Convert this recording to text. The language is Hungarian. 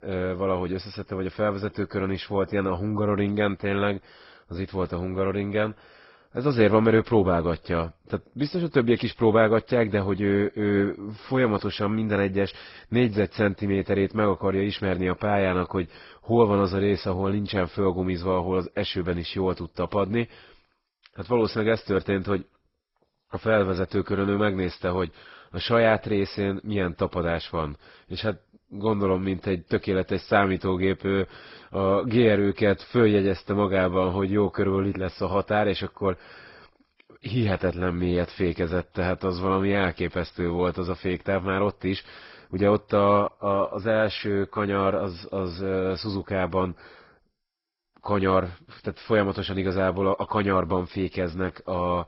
valahogy összeszedte, vagy a felvezetőkörön is volt ilyen a Hungaroringen tényleg, az itt volt a Hungaroringen, ez azért van, mert ő próbálgatja. Tehát biztos, a többiek is próbálgatják, de hogy ő, ő folyamatosan minden egyes négyzetcentiméterét meg akarja ismerni a pályának, hogy hol van az a rész, ahol nincsen fölgumizva, ahol az esőben is jól tud tapadni. Hát valószínűleg ez történt, hogy a felvezető ő megnézte, hogy a saját részén milyen tapadás van. És hát Gondolom, mint egy tökéletes számítógép, ő a GR-öket följegyezte magában, hogy jó körül itt lesz a határ, és akkor hihetetlen mélyet fékezett. Tehát az valami elképesztő volt, az a féktáv már ott is. Ugye ott a, a, az első kanyar az, az uh, Suzuka-ban, kanyar, tehát folyamatosan igazából a, a kanyarban fékeznek a,